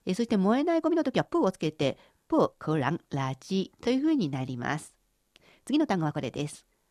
えー、そして燃えないゴミの時はプーをつけてプークランラジーというふうになります。次の単語はこれです